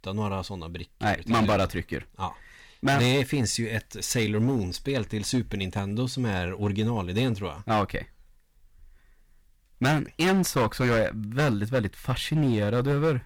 några sådana brickor. Nej, man du. bara trycker. Ja. Men... Det finns ju ett Sailor Moon-spel till Super Nintendo som är originalidén tror jag. Ja, okej. Okay. Men en sak som jag är väldigt, väldigt fascinerad över